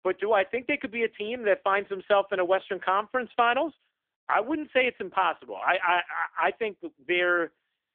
But do I think they could be a team that finds themselves in a Western Conference finals? I wouldn't say it's impossible. I, I, I think they're